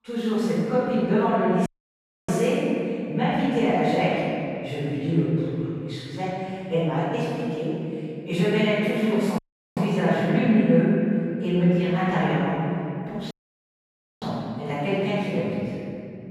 toujours cette copine devant le lycée m'inviter à la GEC. Je lui dis, euh, pff, qu'est-ce que c'est Elle m'a expliqué. Et je verrai toujours son visage lumineux et me dire intérieurement, bon sang, elle a quelqu'un qui l'habite.